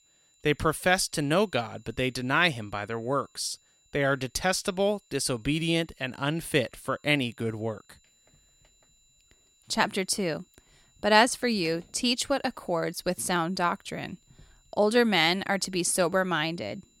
They profess to know God, but they deny Him by their works. They are detestable, disobedient, and unfit for any good work. Chapter 2. But as for you, teach what accords with sound doctrine. Older men are to be sober minded,